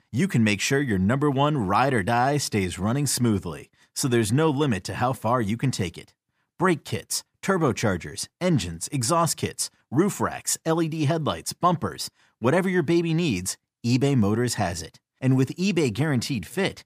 you can make sure your number one ride or die stays running smoothly, so there's no limit to how far you can take it. Brake kits, turbochargers, engines, exhaust kits, roof racks, LED headlights, bumpers, whatever your baby needs, eBay Motors has it. And with eBay Guaranteed Fit,